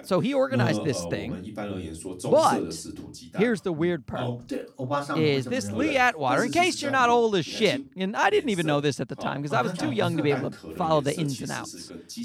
so he organized this thing but here's the weird part is this Lee Atwater, in case you're not old as shit, and I didn't even know this at the time because I was too young to be able to follow the ins and outs